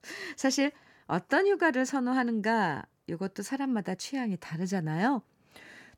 사실, 어떤 휴가를 선호하는가, 이것도 사람마다 취향이 다르잖아요.